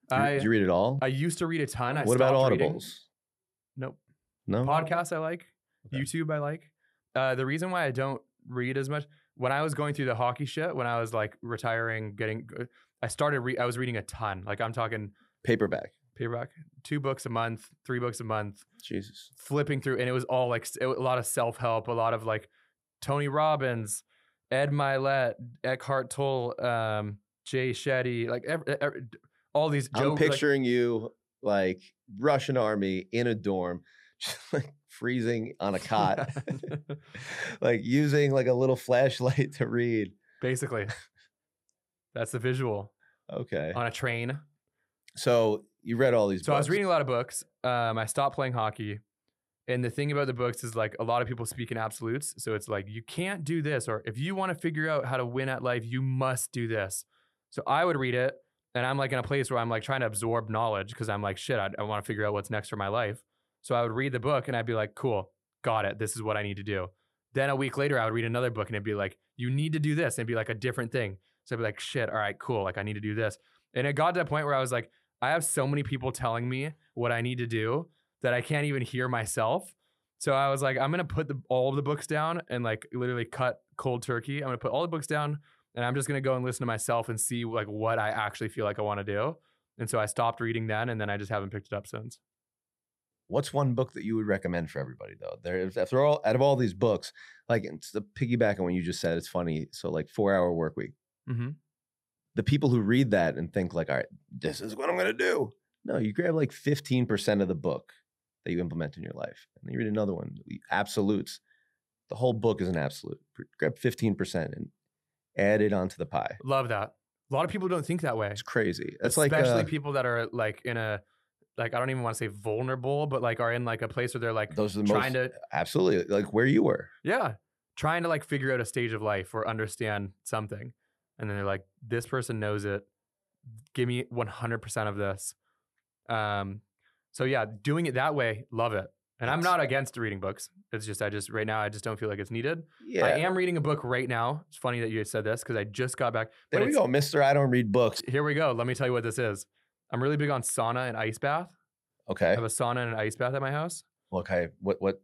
Do, I, do you read at all? I used to read a ton. What I about Audibles? Reading. Nope. No. Podcasts I like. Okay. YouTube I like. Uh, the reason why I don't read as much. When I was going through the hockey shit, when I was like retiring, getting, I started, re- I was reading a ton. Like, I'm talking paperback. Paperback. Two books a month, three books a month. Jesus. Flipping through. And it was all like a lot of self help, a lot of like Tony Robbins, Ed Milet, Eckhart Tolle, um, Jay Shetty, like every, every, all these. Jokes, I'm picturing like- you like Russian army in a dorm, just like freezing on a cot, like using like a little flashlight to read. Basically, that's the visual. Okay. On a train. So you read all these so books. So I was reading a lot of books. Um, I stopped playing hockey. And the thing about the books is like a lot of people speak in absolutes. So it's like, you can't do this. Or if you want to figure out how to win at life, you must do this. So I would read it. And I'm like in a place where I'm like trying to absorb knowledge because I'm like, shit, I, I want to figure out what's next for my life. So I would read the book and I'd be like, "Cool, got it. This is what I need to do." Then a week later, I would read another book and it'd be like, "You need to do this." And it'd be like a different thing. So I'd be like, "Shit! All right, cool. Like, I need to do this." And it got to a point where I was like, "I have so many people telling me what I need to do that I can't even hear myself." So I was like, "I'm gonna put the, all of the books down and like literally cut cold turkey. I'm gonna put all the books down and I'm just gonna go and listen to myself and see like what I actually feel like I want to do." And so I stopped reading then, and then I just haven't picked it up since. What's one book that you would recommend for everybody though? There, after all, Out of all these books, like it's the piggyback on what you just said. It's funny. So like four hour work week. Mm-hmm. The people who read that and think like, all right, this is what I'm going to do. No, you grab like 15% of the book that you implement in your life. And then you read another one, the absolutes. The whole book is an absolute. Grab 15% and add it onto the pie. Love that. A lot of people don't think that way. It's crazy. like It's Especially like, uh, people that are like in a... Like, I don't even want to say vulnerable, but like are in like a place where they're like those are the trying most, to. Absolutely. Like where you were. Yeah. Trying to like figure out a stage of life or understand something. And then they're like, this person knows it. Give me 100% of this. Um, so yeah, doing it that way. Love it. And That's I'm not against reading books. It's just, I just, right now I just don't feel like it's needed. Yeah. I am reading a book right now. It's funny that you said this because I just got back. There but we go, Mr. I don't read books. Here we go. Let me tell you what this is. I'm really big on sauna and ice bath. Okay. I have a sauna and an ice bath at my house. Okay. What what